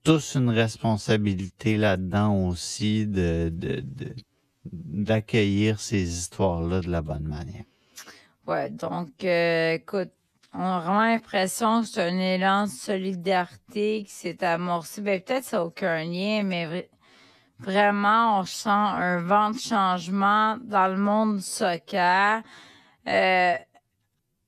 tous une responsabilité là-dedans aussi de, de, de, d'accueillir ces histoires-là de la bonne manière. Ouais, donc euh, écoute, on a vraiment l'impression que c'est un élan de solidarité qui s'est amorcé. Bien, peut-être que ça n'a aucun lien, mais vraiment, on sent un vent de changement dans le monde du soccer.